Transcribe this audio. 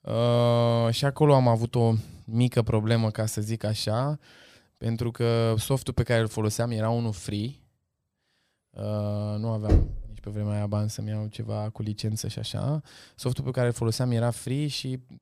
și acolo am avut o mică problemă ca să zic așa, pentru că softul pe care îl foloseam era unul free Uh, nu aveam nici pe vremea aia bani să-mi iau ceva cu licență și așa. Softul pe care îl foloseam era free și